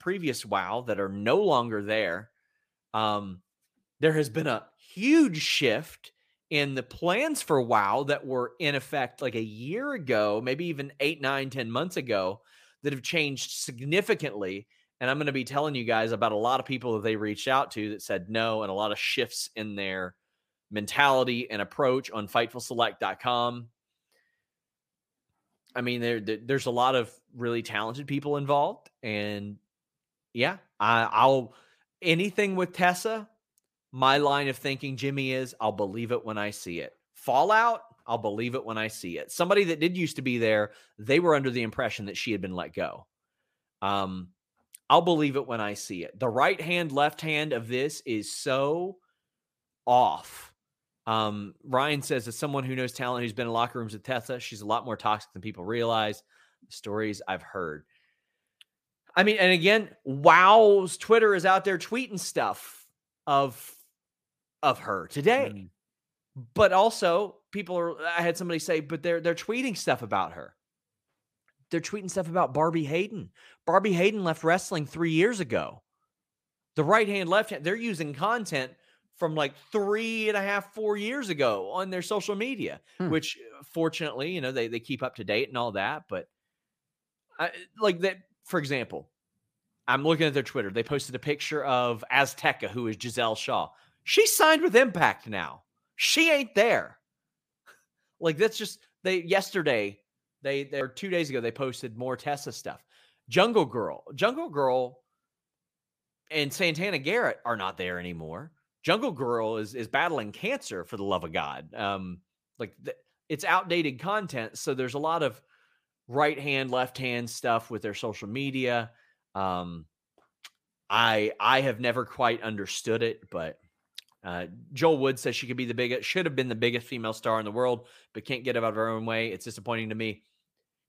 previous WoW that are no longer there. Um, there has been a huge shift in the plans for WoW that were in effect like a year ago, maybe even eight, nine, ten months ago, that have changed significantly. And I'm gonna be telling you guys about a lot of people that they reached out to that said no and a lot of shifts in their mentality and approach on FightfulSelect.com. i mean they're, they're, there's a lot of really talented people involved and yeah I, i'll anything with tessa my line of thinking jimmy is i'll believe it when i see it fallout i'll believe it when i see it somebody that did used to be there they were under the impression that she had been let go Um, i'll believe it when i see it the right hand left hand of this is so off um, Ryan says, as someone who knows talent, who's been in locker rooms with Tessa, she's a lot more toxic than people realize. Stories I've heard. I mean, and again, wow's Twitter is out there tweeting stuff of of her today, mm-hmm. but also people are. I had somebody say, but they're they're tweeting stuff about her. They're tweeting stuff about Barbie Hayden. Barbie Hayden left wrestling three years ago. The right hand, left hand. They're using content. From like three and a half, four years ago, on their social media, hmm. which fortunately, you know, they they keep up to date and all that. But I, like that, for example, I'm looking at their Twitter. They posted a picture of Azteca, who is Giselle Shaw. She signed with Impact now. She ain't there. Like that's just they. Yesterday, they they're two days ago. They posted more Tessa stuff. Jungle Girl, Jungle Girl, and Santana Garrett are not there anymore. Jungle Girl is, is battling cancer for the love of God. Um, like the, It's outdated content. So there's a lot of right hand, left hand stuff with their social media. Um, I I have never quite understood it, but uh, Joel Wood says she could be the biggest, should have been the biggest female star in the world, but can't get it out of her own way. It's disappointing to me.